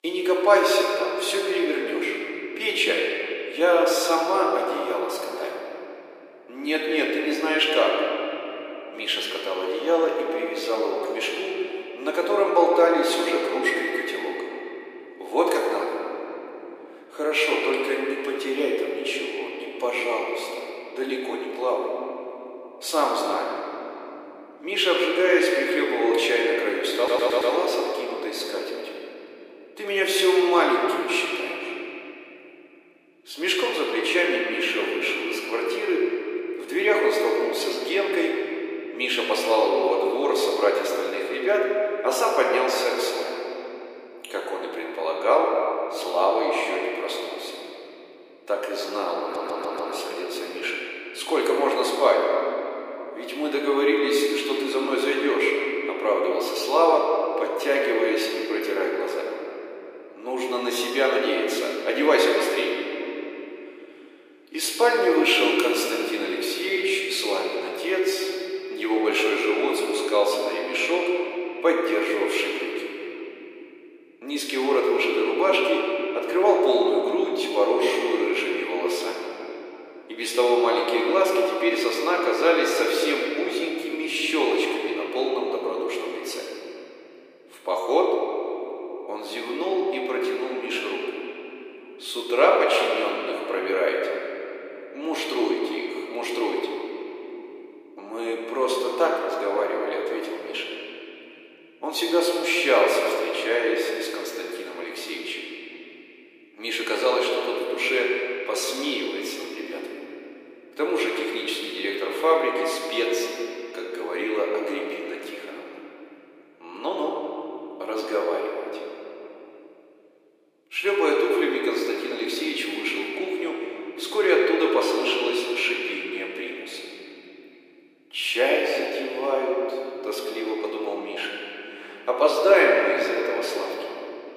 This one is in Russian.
И не копайся там, все перевернешь. Пей чай, я сама одеяло скатаю. Нет-нет, ты не знаешь как. Миша скатал одеяло и привязал его к мешку, на котором болтались уже кружка и котелок. Вот как надо. Хорошо, только не потеряй там ничего и, пожалуйста, далеко не плавай. Сам знаю. Миша, обжигаясь, прихлебывал чай на краю стола с откинутой скатертью. Ты меня все маленьким считаешь. С мешком за плечами Миша вышел из квартиры. В дверях он столкнулся с Генкой. Миша послал его во двор собрать остальных ребят, а сам поднялся к Славе. Как он и предполагал, Слава еще не проснулся. Так и знал, рассердился Миша. Сколько можно спать? Ведь мы договорились, что ты за мной зайдешь, оправдывался Слава, подтягиваясь и протирая глаза. Нужно на себя надеяться. Одевайся быстрей. Из спальни вышел Константин Алексеевич, Славин отец. Его большой живот спускался на ремешок, поддерживавший брюки. Низкий ворот вышитой рубашки открывал полную грудь, поросшую рыжими волосами. И без того маленькие глазки теперь сосна казались совсем узенькими щелочками на полном добродушном лице. В поход он зевнул и протянул Мише руку. «С утра подчиненных пробирайте. Муштруйте их, муштруйте». «Мы просто так разговаривали», — ответил Миша. Он всегда смущался, встречаясь с Константином Алексеевичем миша казалось что тот в душе посмеивается над ребятами к тому же технический директор фабрики спец как говорила огрипина тихоновна ну ну разговаривайте шлепая туфлями константин алексеевич вышел в кухню вскоре оттуда послышалось шипение примуса чай затевают тоскливо подумал миша опоздаем мы из за этого славки